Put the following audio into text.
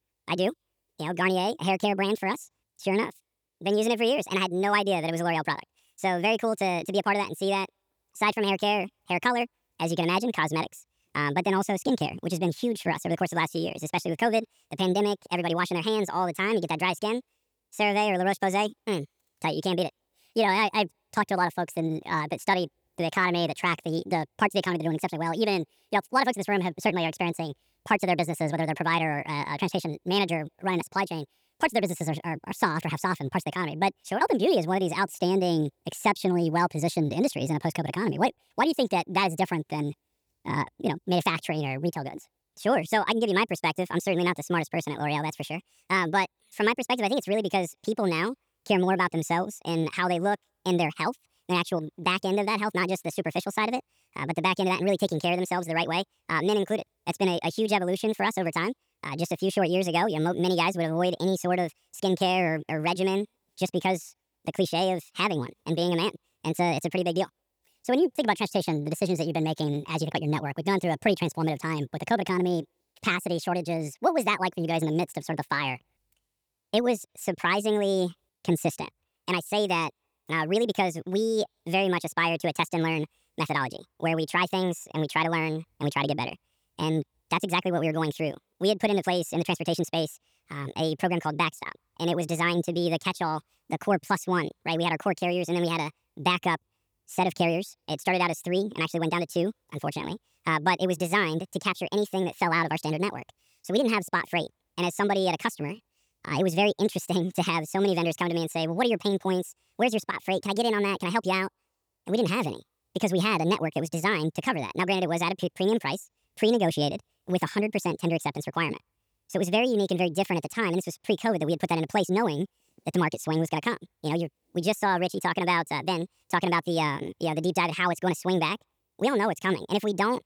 I do you know Garnier a hair care brand for us sure enough been using it for years and I had no idea that it was a L'Oreal product so very cool to, to be a part of that and see that. Aside from hair care, hair color, as you can imagine, cosmetics, um, but then also skincare, which has been huge for us over the course of the last few years, especially with COVID, the pandemic, everybody washing their hands all the time, you get that dry skin. CeraVe or La Roche Posay, mm, tight—you you can't beat it. You know, I, I've talked to a lot of folks that uh, that study the economy, that track the the parts of the economy that are doing exceptionally well, even in you know, a lot of folks in this room have certainly are experiencing parts of their businesses, whether they're a provider or uh, a transportation manager running a supply chain, parts of their businesses are, are, are soft or have softened parts of the economy. But sure. health and beauty is one of these outstanding, exceptionally well-positioned industries in a post-COVID economy. Why, why do you think that that is different than, uh, you know, manufacturing or retail goods? Sure. So I can give you my perspective. I'm certainly not the smartest person at L'Oreal, that's for sure. Uh, but from my perspective, I think it's really because people now care more about themselves and how they look and their health, their actual back end of that health, not just the superficial side of it, uh, but the back end of that and really taking care of themselves the right way, uh, men included. It's been a, a huge evolution for us over time. Uh, just a few short years ago, you know, mo- many guys would avoid any sort of skincare or, or regimen just because the cliche of having one and being a man, and it's a it's a pretty big deal. So when you think about transportation, the decisions that you've been making as you think about your network, we've gone through a pretty transformative time with the COVID economy, capacity shortages. What was that like for you guys in the midst of sort of the fire? It was surprisingly consistent. And I say that uh, really because we very much aspire to a test and learn methodology where we try things and we try to learn and we try to get better. And that's exactly what we were going through. We had put into place in the transportation space um, a program called Backstop, and it was designed to be the catch all, the core plus one. Right, we had our core carriers, and then we had a backup set of carriers. It started out as three, and actually went down to two, unfortunately. Uh, but it was designed to capture anything that fell out of our standard network. So we didn't have spot freight. And as somebody at a customer, uh, it was very interesting to have so many vendors come to me and say, "Well, what are your pain points? Where's your spot freight? Can I get in on that? Can I help you out?" And we didn't have any. Because we had a network that was designed to cover that. Now, granted, it was at a p- premium price, pre-negotiated with a hundred percent tender acceptance requirement. So it was very unique and very different at the time. And this was pre-COVID that we had put that into place, knowing that the market swing was going to come. You know, you we just saw Richie talking about uh, Ben talking about the um, you know the deep dive and how it's going to swing back. We all know it's coming, and if we don't,